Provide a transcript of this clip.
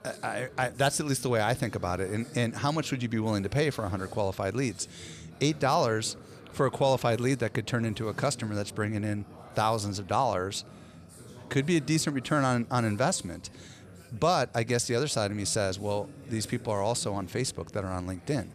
I, I, that's at least the way I think about it. And, and how much would you be willing to pay for 100 qualified leads? $8 for a qualified lead that could turn into a customer that's bringing in thousands of dollars could be a decent return on, on investment. But I guess the other side of me says, well, these people are also on Facebook that are on LinkedIn.